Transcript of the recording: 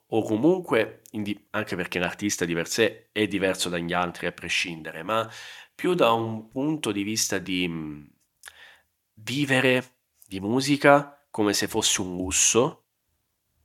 o comunque, anche perché l'artista di per sé è diverso dagli altri a prescindere, ma più da un punto di vista di vivere, di musica come se fosse un lusso,